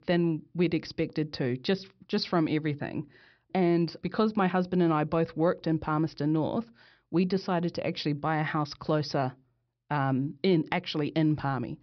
than we'd expected to just just from everything. And because my husband and I both worked in Palmerston North, we decided to actually buy a house closer um, in, actually in Palmy.